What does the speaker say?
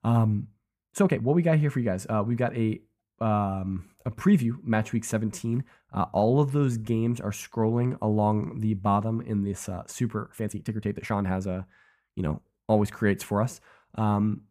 Um, so, okay, what we got here for you guys? Uh, we've got a um, a preview match week 17. Uh, all of those games are scrolling along the bottom in this uh, super fancy ticker tape that Sean has, uh, you know, always creates for us. Um,